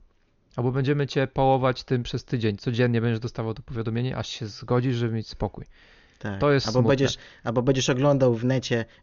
albo będziemy cię połować tym przez tydzień, codziennie będziesz dostawał to powiadomienie, aż się zgodzisz, żeby mieć spokój. Tak. To jest albo, będziesz, albo będziesz oglądał w necie,